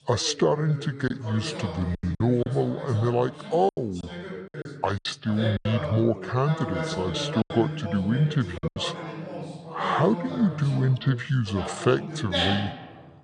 are starting to get used to the new normal and they're like, oh, I still need more candidates. I've still got to do interviews. How do you do interviews effectively